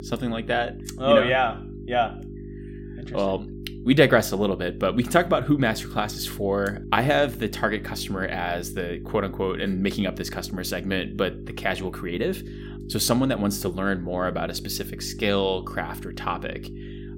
something like that. Oh you know? yeah, yeah. Interesting. Well, we digress a little bit, but we can talk about who Masterclass is for. I have the target customer as the quote unquote, and making up this customer segment, but the casual creative. So someone that wants to learn more about a specific skill, craft, or topic.